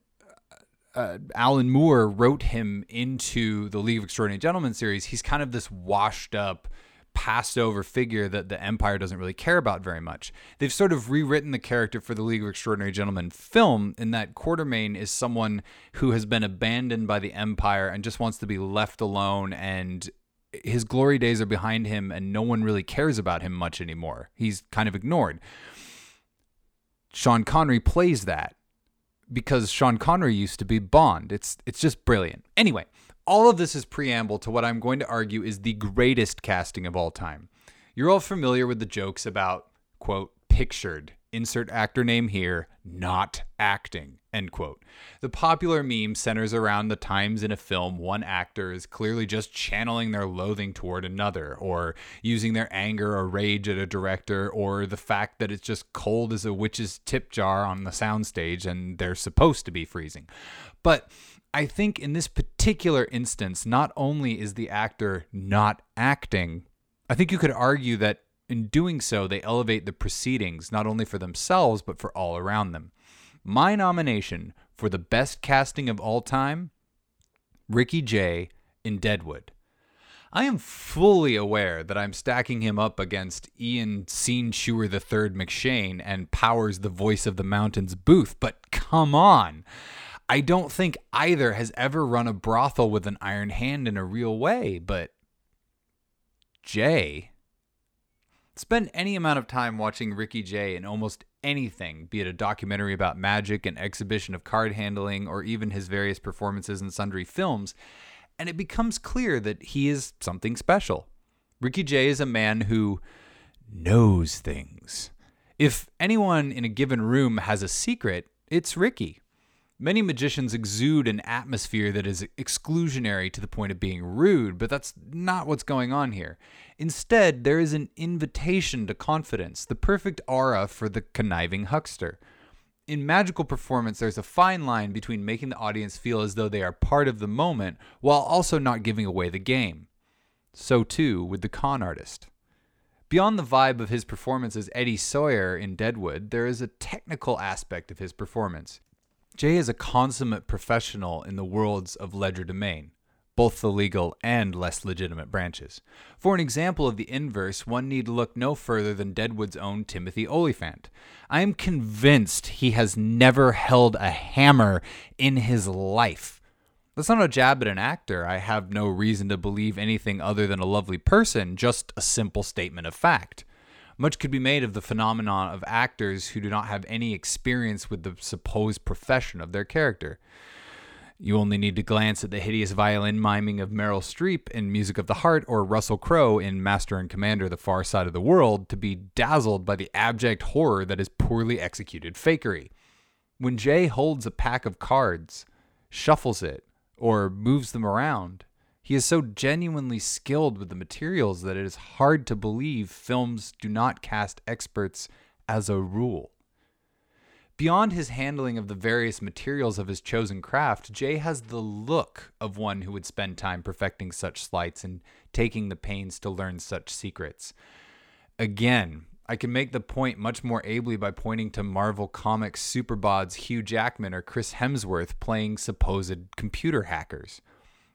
uh, Alan Moore wrote him into the League of Extraordinary Gentlemen series, he's kind of this washed-up, passed-over figure that the Empire doesn't really care about very much. They've sort of rewritten the character for the League of Extraordinary Gentlemen film, in that Quartermain is someone who has been abandoned by the Empire and just wants to be left alone and. His glory days are behind him, and no one really cares about him much anymore. He's kind of ignored. Sean Connery plays that because Sean Connery used to be Bond. It's, it's just brilliant. Anyway, all of this is preamble to what I'm going to argue is the greatest casting of all time. You're all familiar with the jokes about, quote, pictured insert actor name here not acting end quote the popular meme centers around the times in a film one actor is clearly just channeling their loathing toward another or using their anger or rage at a director or the fact that it's just cold as a witch's tip jar on the soundstage and they're supposed to be freezing but i think in this particular instance not only is the actor not acting i think you could argue that in doing so, they elevate the proceedings not only for themselves, but for all around them. My nomination for the best casting of all time Ricky Jay in Deadwood. I am fully aware that I'm stacking him up against Ian Seen the III McShane and Powers the Voice of the Mountains booth, but come on! I don't think either has ever run a brothel with an Iron Hand in a real way, but. Jay? spend any amount of time watching Ricky Jay in almost anything, be it a documentary about magic and exhibition of card handling or even his various performances in sundry films. and it becomes clear that he is something special. Ricky Jay is a man who knows things. If anyone in a given room has a secret, it's Ricky. Many magicians exude an atmosphere that is exclusionary to the point of being rude, but that's not what's going on here. Instead, there is an invitation to confidence, the perfect aura for the conniving huckster. In magical performance, there's a fine line between making the audience feel as though they are part of the moment while also not giving away the game. So too with the con artist. Beyond the vibe of his performance as Eddie Sawyer in Deadwood, there is a technical aspect of his performance. Jay is a consummate professional in the worlds of ledger domain. Both the legal and less legitimate branches. For an example of the inverse, one need to look no further than Deadwood's own Timothy Oliphant. I am convinced he has never held a hammer in his life. That's not a jab at an actor. I have no reason to believe anything other than a lovely person, just a simple statement of fact. Much could be made of the phenomenon of actors who do not have any experience with the supposed profession of their character. You only need to glance at the hideous violin miming of Meryl Streep in Music of the Heart or Russell Crowe in Master and Commander The Far Side of the World to be dazzled by the abject horror that is poorly executed fakery. When Jay holds a pack of cards, shuffles it, or moves them around, he is so genuinely skilled with the materials that it is hard to believe films do not cast experts as a rule. Beyond his handling of the various materials of his chosen craft, Jay has the look of one who would spend time perfecting such slights and taking the pains to learn such secrets. Again, I can make the point much more ably by pointing to Marvel Comics superbods Hugh Jackman or Chris Hemsworth playing supposed computer hackers.